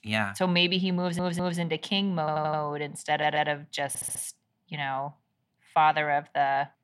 Yeah. So maybe he moves into king mode instead of just, you know father of the